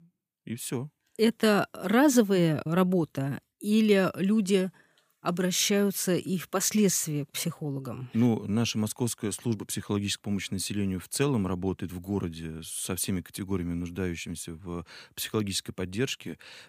И все. Это разовая работа или люди обращаются и впоследствии к психологам? Ну, наша Московская служба психологической помощи населению в целом работает в городе со всеми категориями нуждающимися в психологической поддержке.